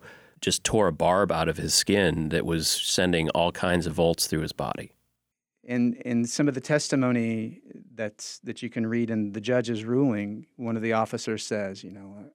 just tore a barb out of his skin that was sending all kinds of volts through his body. And in, in some of the testimony that's, that you can read in the judge's ruling, one of the officers says, you know,